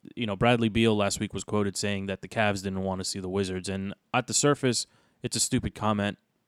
you know, Bradley Beal last week was quoted saying that the Cavs didn't want to see the Wizards. And at the surface, it's a stupid comment,